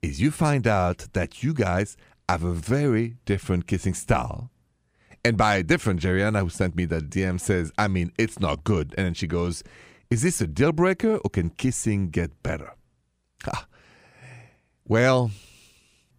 is you find out that you guys have a very different kissing style. And by different, Jeriana, who sent me that DM, says, I mean, it's not good. And then she goes, is this a deal breaker or can kissing get better? Huh. Well,